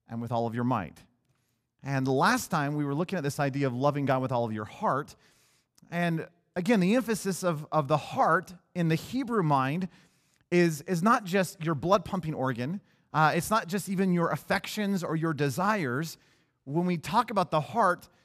and with all of your might. And last time we were looking at this idea of loving God with all of your heart, and Again, the emphasis of, of the heart in the Hebrew mind is, is not just your blood pumping organ. Uh, it's not just even your affections or your desires. When we talk about the heart,